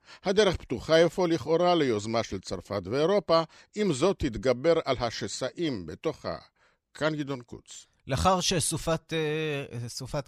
הדרך פתוחה אפוא לכאורה ליוזמה של צרפת ואירופה, אם זאת תתגבר על השסעים בתוכה. כאן גדעון קוץ. לאחר שסופת